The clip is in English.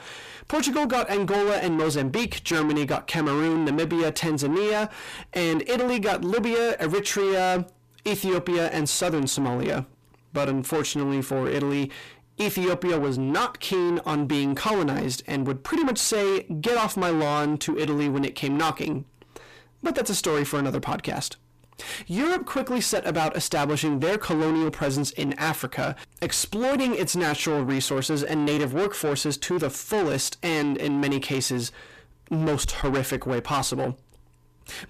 Portugal got Angola and Mozambique. Germany got Cameroon, Namibia, Tanzania. And Italy got Libya, Eritrea, Ethiopia, and Southern Somalia. But unfortunately for Italy, Ethiopia was not keen on being colonized and would pretty much say, get off my lawn to Italy when it came knocking. But that's a story for another podcast. Europe quickly set about establishing their colonial presence in Africa, exploiting its natural resources and native workforces to the fullest and, in many cases, most horrific way possible